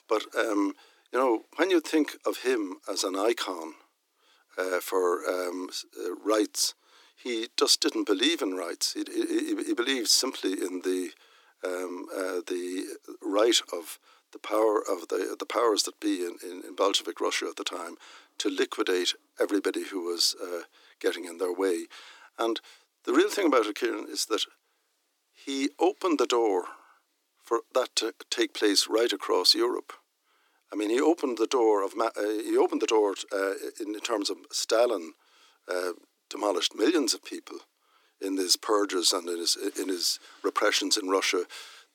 But um, you know, when you think of him as an icon uh, for um, uh, rights, he just didn't believe in rights. He, he, he believed simply in the, um, uh, the right of the power of the, the powers that be in, in, in Bolshevik Russia at the time to liquidate everybody who was uh, getting in their way. And the real thing about Akirin is that he opened the door for that to take place right across Europe. I mean he opened the door of ma- uh, he opened the door uh, in, in terms of Stalin uh, demolished millions of people in his purges and in his in his repressions in Russia